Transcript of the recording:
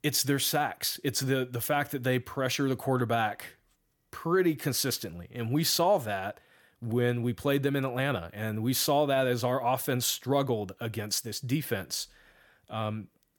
it's their sacks. It's the, the fact that they pressure the quarterback pretty consistently. And we saw that when we played them in Atlanta. And we saw that as our offense struggled against this defense. Um,